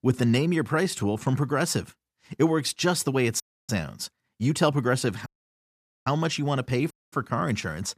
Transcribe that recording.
with the Name Your Price tool from Progressive. It works just the way it sounds. You tell Progressive how much you want to pay for car insurance,